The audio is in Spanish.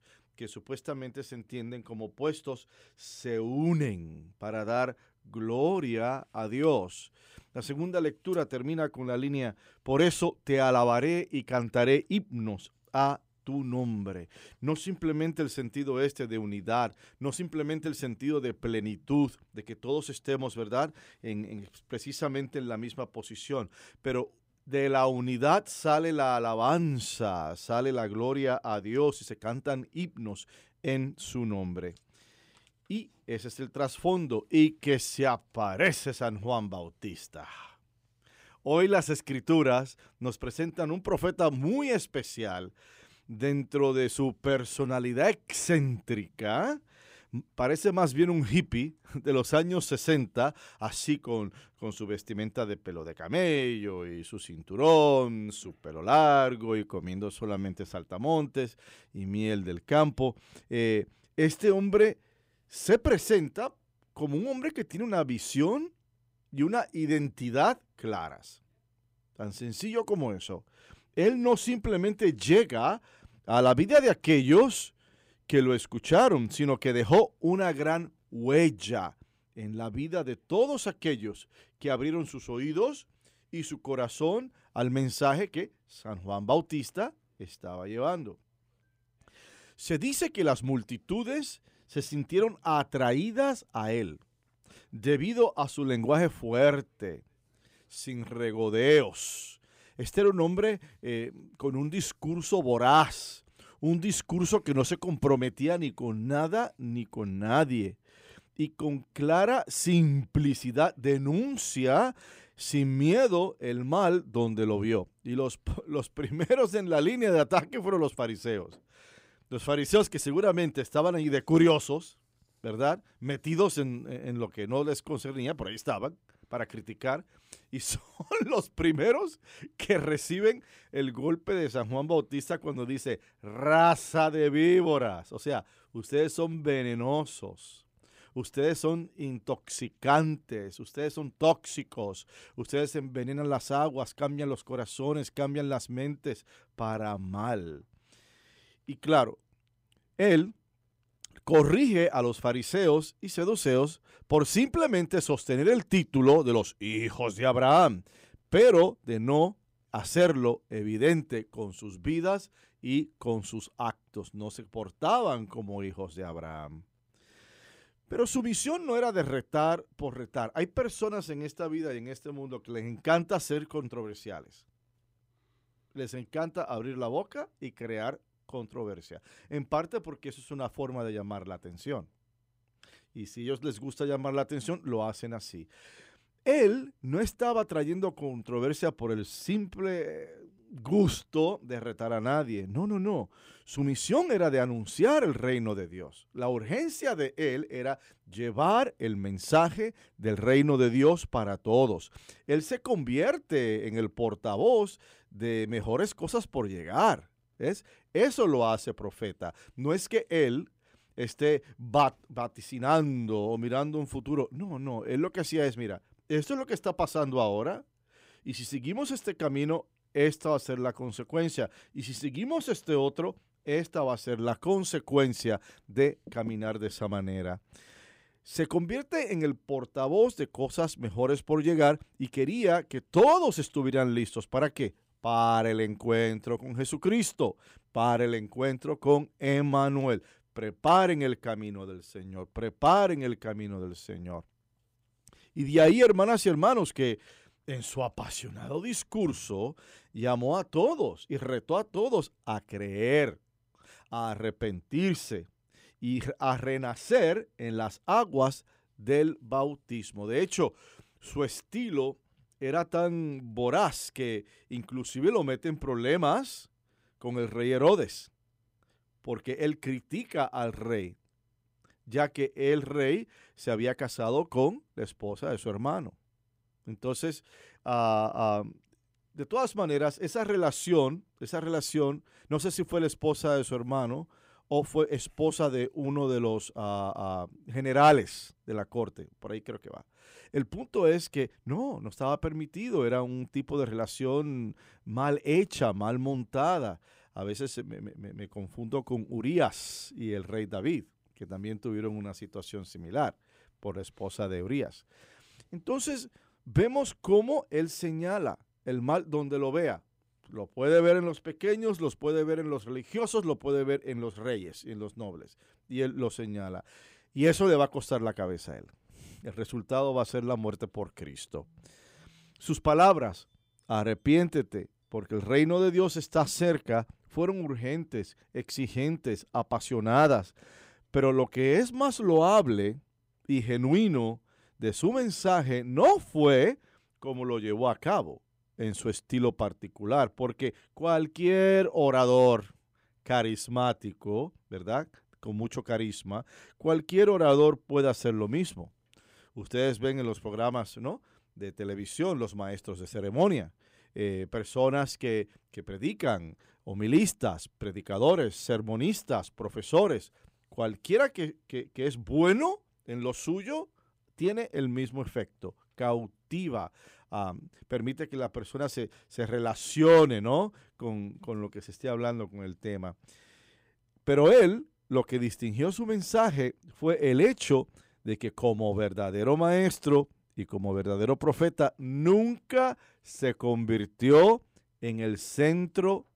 que supuestamente se entienden como puestos se unen para dar gloria a dios la segunda lectura termina con la línea por eso te alabaré y cantaré himnos a tu nombre no simplemente el sentido este de unidad no simplemente el sentido de plenitud de que todos estemos verdad en, en precisamente en la misma posición pero de la unidad sale la alabanza sale la gloria a Dios y se cantan himnos en su nombre y ese es el trasfondo y que se aparece San Juan Bautista hoy las escrituras nos presentan un profeta muy especial dentro de su personalidad excéntrica, parece más bien un hippie de los años 60, así con, con su vestimenta de pelo de camello y su cinturón, su pelo largo y comiendo solamente saltamontes y miel del campo. Eh, este hombre se presenta como un hombre que tiene una visión y una identidad claras, tan sencillo como eso. Él no simplemente llega a la vida de aquellos que lo escucharon, sino que dejó una gran huella en la vida de todos aquellos que abrieron sus oídos y su corazón al mensaje que San Juan Bautista estaba llevando. Se dice que las multitudes se sintieron atraídas a Él debido a su lenguaje fuerte, sin regodeos. Este era un hombre eh, con un discurso voraz, un discurso que no se comprometía ni con nada ni con nadie, y con clara simplicidad denuncia sin miedo el mal donde lo vio. Y los, los primeros en la línea de ataque fueron los fariseos. Los fariseos que seguramente estaban ahí de curiosos, ¿verdad? Metidos en, en lo que no les concernía, por ahí estaban para criticar, y son los primeros que reciben el golpe de San Juan Bautista cuando dice, raza de víboras. O sea, ustedes son venenosos, ustedes son intoxicantes, ustedes son tóxicos, ustedes envenenan las aguas, cambian los corazones, cambian las mentes para mal. Y claro, él... Corrige a los fariseos y seduceos por simplemente sostener el título de los hijos de Abraham, pero de no hacerlo evidente con sus vidas y con sus actos. No se portaban como hijos de Abraham. Pero su misión no era de retar por retar. Hay personas en esta vida y en este mundo que les encanta ser controversiales. Les encanta abrir la boca y crear controversia, en parte porque eso es una forma de llamar la atención. Y si a ellos les gusta llamar la atención, lo hacen así. Él no estaba trayendo controversia por el simple gusto de retar a nadie. No, no, no. Su misión era de anunciar el reino de Dios. La urgencia de él era llevar el mensaje del reino de Dios para todos. Él se convierte en el portavoz de mejores cosas por llegar. Eso lo hace profeta. No es que él esté bat, vaticinando o mirando un futuro. No, no. Él lo que hacía es: mira, esto es lo que está pasando ahora. Y si seguimos este camino, esta va a ser la consecuencia. Y si seguimos este otro, esta va a ser la consecuencia de caminar de esa manera. Se convierte en el portavoz de cosas mejores por llegar y quería que todos estuvieran listos. ¿Para qué? para el encuentro con Jesucristo, para el encuentro con Emanuel. Preparen el camino del Señor, preparen el camino del Señor. Y de ahí, hermanas y hermanos, que en su apasionado discurso llamó a todos y retó a todos a creer, a arrepentirse y a renacer en las aguas del bautismo. De hecho, su estilo era tan voraz que inclusive lo mete en problemas con el rey Herodes porque él critica al rey ya que el rey se había casado con la esposa de su hermano entonces uh, uh, de todas maneras esa relación esa relación no sé si fue la esposa de su hermano o fue esposa de uno de los uh, uh, generales de la corte, por ahí creo que va. El punto es que no, no estaba permitido, era un tipo de relación mal hecha, mal montada. A veces me, me, me confundo con Urias y el rey David, que también tuvieron una situación similar por esposa de Urias Entonces, vemos cómo él señala el mal donde lo vea. Lo puede ver en los pequeños, los puede ver en los religiosos, lo puede ver en los reyes y en los nobles, y él lo señala. Y eso le va a costar la cabeza a él. El resultado va a ser la muerte por Cristo. Sus palabras, arrepiéntete porque el reino de Dios está cerca, fueron urgentes, exigentes, apasionadas. Pero lo que es más loable y genuino de su mensaje no fue como lo llevó a cabo, en su estilo particular. Porque cualquier orador carismático, ¿verdad? con mucho carisma, cualquier orador puede hacer lo mismo. Ustedes ven en los programas ¿no? de televisión los maestros de ceremonia, eh, personas que, que predican, homilistas, predicadores, sermonistas, profesores, cualquiera que, que, que es bueno en lo suyo, tiene el mismo efecto, cautiva, um, permite que la persona se, se relacione ¿no? con, con lo que se esté hablando, con el tema. Pero él... Lo que distinguió su mensaje fue el hecho de que como verdadero maestro y como verdadero profeta nunca se convirtió en el centro